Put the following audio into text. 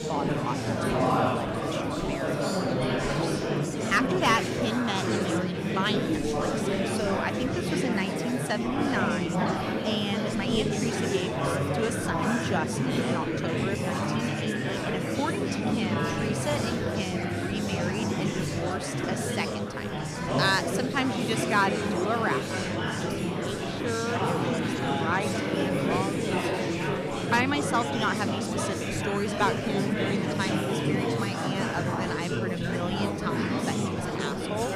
fought a lot. And that's probably what led to the short marriage and quick divorce. After that, Ken met and married my Aunt Teresa. So I think this was in 1979. And my Aunt Teresa gave birth to a son, Justin, in October of 1980. And according to Kim, Teresa and Ken remarried and divorced a second time. Uh, sometimes you just got to do a wraparound, just make sure it was the right and wrong decision. I myself do not have any specific stories about Kim during the time he was married to my aunt, other than I've heard a million times that he was an asshole.